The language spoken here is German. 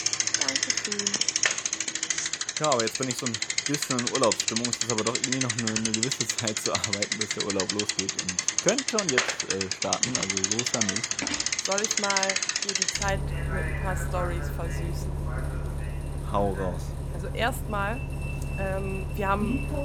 Dankeschön. Ja, aber jetzt bin ich so ein bisschen in Urlaubsstimmung. Es ist aber doch irgendwie noch eine, eine gewisse Zeit zu arbeiten, bis der Urlaub losgeht. Und ich könnte schon jetzt äh, starten, also so ist er nicht. Soll ich mal dir die Zeit mit ein paar Stories versüßen? Hau raus. Also erstmal, ähm, wir haben